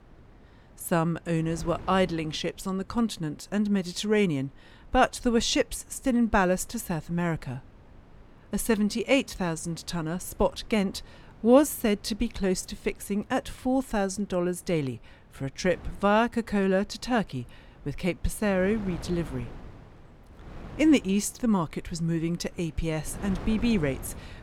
Some owners were idling ships on the continent and Mediterranean, but there were ships still in ballast to South America. A seventy eight thousand tonner, Spot Ghent, was said to be close to fixing at four thousand dollars daily for a trip via Coca-Cola to Turkey. With Cape Passero re-delivery. In the east, the market was moving to APS and BB rates,